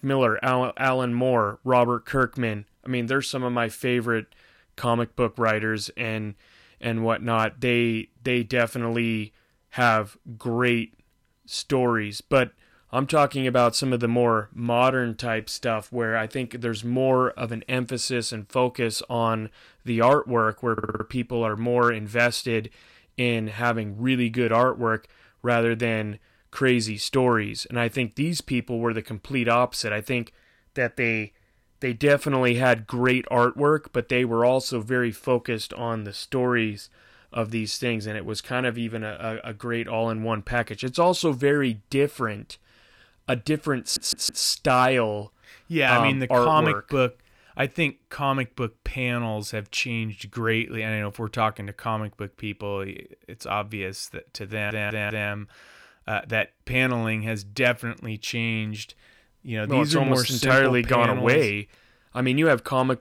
Miller, Al- Alan Moore, Robert Kirkman. I mean, they're some of my favorite comic book writers and and whatnot. They they definitely have great stories, but I'm talking about some of the more modern type stuff where I think there's more of an emphasis and focus on the artwork where people are more invested in having really good artwork rather than crazy stories. And I think these people were the complete opposite. I think that they they definitely had great artwork, but they were also very focused on the stories of these things. And it was kind of even a, a great all in one package. It's also very different, a different style Yeah I um, mean the artwork. comic book I think comic book panels have changed greatly. I know if we're talking to comic book people; it's obvious that to them, uh, that paneling has definitely changed. You know, well, these almost, almost entirely panels. gone away. I mean, you have comic